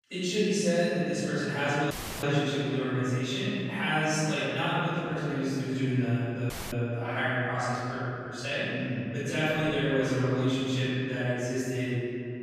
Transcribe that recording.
It should be said that this person has a relationship with the organization has like, not with the person who's, who's doing the, the, the hiring process per, per se, mm-hmm. but definitely there was a relationship that existed